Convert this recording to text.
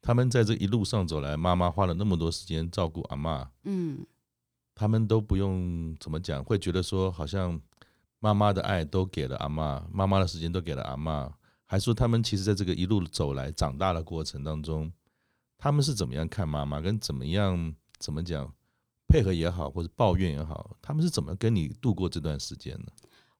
他们在这一路上走来，妈妈花了那么多时间照顾阿妈，嗯，他们都不用怎么讲，会觉得说好像。妈妈的爱都给了阿妈，妈妈的时间都给了阿妈，还说他们其实在这个一路走来长大的过程当中，他们是怎么样看妈妈，跟怎么样怎么讲配合也好，或者抱怨也好，他们是怎么跟你度过这段时间呢